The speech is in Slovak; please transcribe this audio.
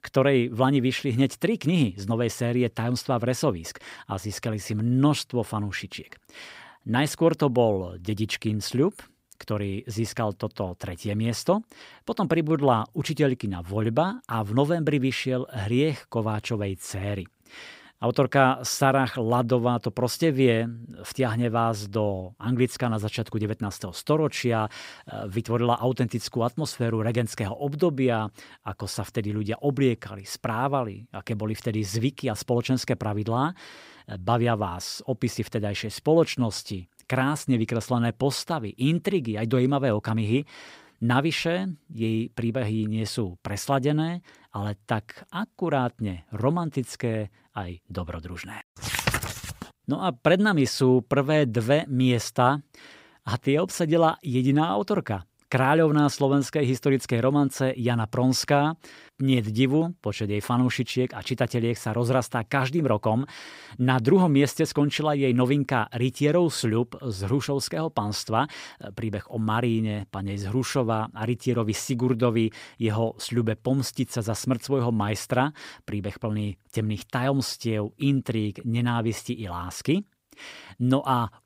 ktorej v Lani vyšli hneď tri knihy z novej série Tajomstva v Resovísk a získali si množstvo fanúšičiek. Najskôr to bol Dedičkým sľub, ktorý získal toto tretie miesto. Potom pribudla učiteľky na voľba a v novembri vyšiel Hriech Kováčovej céry. Autorka Sarah Ladová to proste vie, vťahne vás do Anglicka na začiatku 19. storočia, vytvorila autentickú atmosféru regenského obdobia, ako sa vtedy ľudia obliekali, správali, aké boli vtedy zvyky a spoločenské pravidlá, bavia vás opisy vtedajšej spoločnosti krásne vykreslené postavy, intrigy, aj dojímavé okamihy. Navyše, jej príbehy nie sú presladené, ale tak akurátne romantické aj dobrodružné. No a pred nami sú prvé dve miesta a tie obsadila jediná autorka kráľovná slovenskej historickej romance Jana Pronská. Nie v divu, počet jej fanúšičiek a čitateliek sa rozrastá každým rokom. Na druhom mieste skončila jej novinka ritierov sľub z Hrušovského panstva. Príbeh o Maríne, pani z Hrušova a Rytierovi Sigurdovi, jeho sľube pomstiť sa za smrť svojho majstra. Príbeh plný temných tajomstiev, intríg, nenávisti i lásky. No a